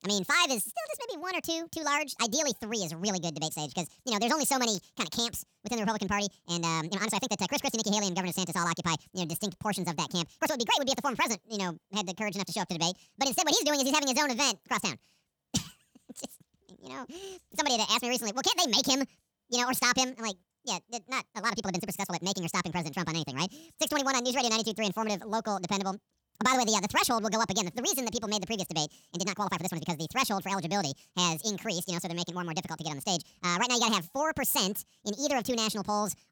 I mean, five is still just maybe one or two too large. Ideally, three is really good debate stage because you know there's only so many kind of camps within the Republican Party. And um, you know, honestly, I think that uh, Chris Christie, Nikki Haley, and Governor Santos all occupy you know distinct portions of that camp. Of course, what would be great would be if the former president, you know had the courage enough to show up to debate but instead what he's doing is he's having his own event across town just you know somebody had asked me recently well can't they make him you know or stop him i'm like yeah it, not a lot of people have been super successful at making or stopping president trump on anything right 621 on news radio 923 informative local dependable oh, by the way the uh, the threshold will go up again the, th- the reason that people made the previous debate and did not qualify for this one is because the threshold for eligibility has increased, you know, so they're making it more and more difficult to get on the stage. Uh, right now, you got to have 4% in either of two national polls